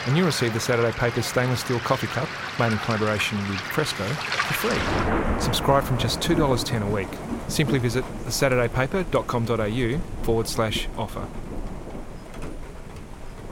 and you'll receive the Saturday Paper's stainless steel coffee cup, made in collaboration with Fresco, for free. Subscribe from just $2.10 a week. Simply visit thesaturdaypaper.com.au forward slash offer.